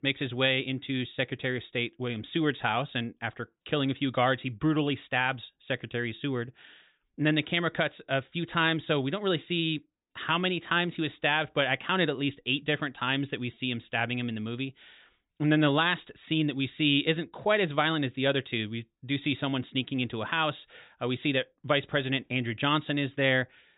makes his way into Secretary of State William Seward's house. And after killing a few guards, he brutally stabs Secretary Seward. And then the camera cuts a few times, so we don't really see. How many times he was stabbed, but I counted at least eight different times that we see him stabbing him in the movie. And then the last scene that we see isn't quite as violent as the other two. We do see someone sneaking into a house. Uh, we see that Vice President Andrew Johnson is there,